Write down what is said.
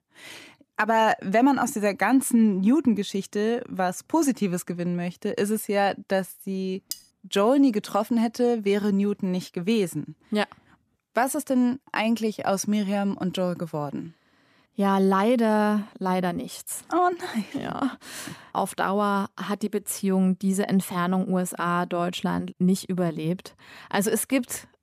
Aber wenn man aus dieser ganzen Newton-Geschichte was Positives gewinnen möchte, ist es ja, dass sie Joel nie getroffen hätte, wäre Newton nicht gewesen. Ja. Was ist denn eigentlich aus Miriam und Joel geworden? Ja, leider leider nichts. Oh nein. Ja. Auf Dauer hat die Beziehung diese Entfernung USA Deutschland nicht überlebt. Also es gibt